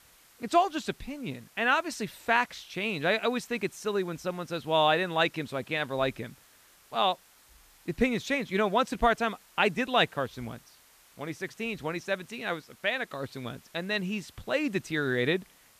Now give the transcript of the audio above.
it's all just opinion and obviously facts change. I, I always think it's silly when someone says, "Well, I didn't like him so I can't ever like him." Well, opinions change. You know, once a part time I did like Carson Wentz. 2016, 2017 I was a fan of Carson Wentz. And then he's play deteriorated